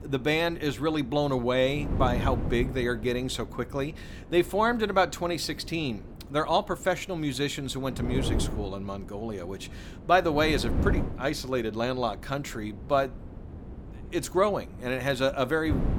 The band is really blown away by how big they are getting so quickly. They formed in about 2016. They're all professional musicians who went to music school in Mongolia, which, by the way, is a pretty isolated landlocked country, but It's growing and it has a a very